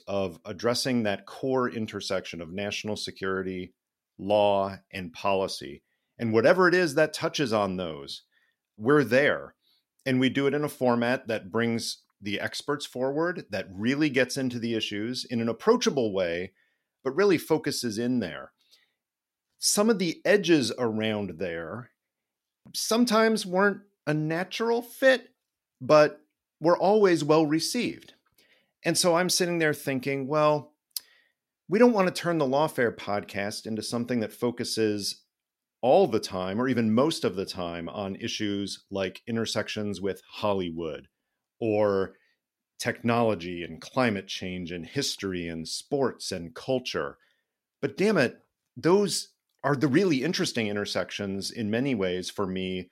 of addressing that core intersection of national security, law, and policy. And whatever it is that touches on those, we're there. And we do it in a format that brings the experts forward, that really gets into the issues in an approachable way, but really focuses in there. Some of the edges around there sometimes weren't a natural fit, but were always well received and so i'm sitting there thinking well we don't want to turn the lawfare podcast into something that focuses all the time or even most of the time on issues like intersections with hollywood or technology and climate change and history and sports and culture but damn it those are the really interesting intersections in many ways for me